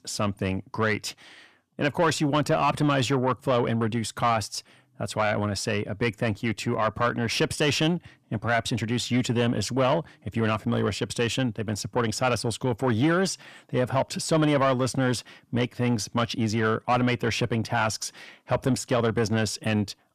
something great, and of course, you want to optimize your workflow and reduce costs. That's why I want to say a big thank you to our partner ShipStation, and perhaps introduce you to them as well. If you are not familiar with ShipStation, they've been supporting Side Hustle School for years. They have helped so many of our listeners make things much easier, automate their shipping tasks, help them scale their business, and